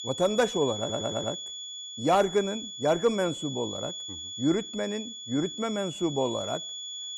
vatandaş olarak yargının yargı mensubu olarak hı hı. yürütmenin yürütme mensubu olarak